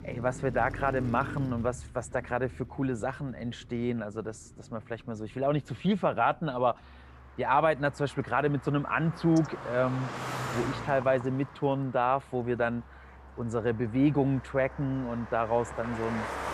Ey, was wir da gerade machen und was, was da gerade für coole Sachen entstehen. Also, dass das man vielleicht mal so, ich will auch nicht zu viel verraten, aber wir arbeiten da zum Beispiel gerade mit so einem Anzug, ähm, wo ich teilweise mitturnen darf, wo wir dann unsere Bewegungen tracken und daraus dann so, ein,